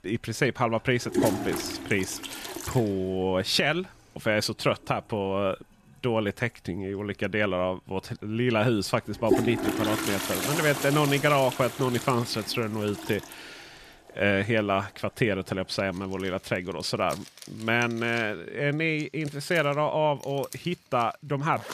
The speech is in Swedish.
i princip halva priset kompispris på Kjell. För jag är så trött här på dålig täckning i olika delar av vårt lilla hus. Faktiskt bara på 90 kvadratmeter. Men du vet, är någon i garaget, någon i fönstret så är det ut till Eh, hela kvarteret till exempel med vår lilla trädgård och sådär. Men eh, är ni intresserade av att hitta de här